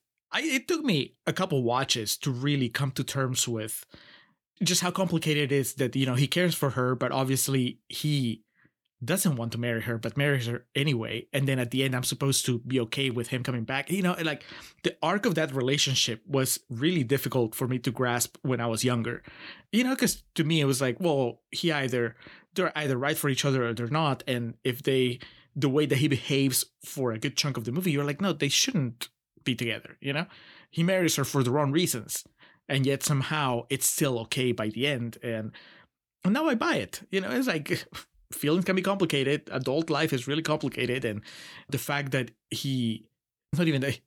I it took me a couple watches to really come to terms with just how complicated it is that, you know, he cares for her, but obviously he doesn't want to marry her but marries her anyway and then at the end i'm supposed to be okay with him coming back you know like the arc of that relationship was really difficult for me to grasp when i was younger you know because to me it was like well he either they're either right for each other or they're not and if they the way that he behaves for a good chunk of the movie you're like no they shouldn't be together you know he marries her for the wrong reasons and yet somehow it's still okay by the end and, and now i buy it you know it's like feelings can be complicated adult life is really complicated and the fact that he not even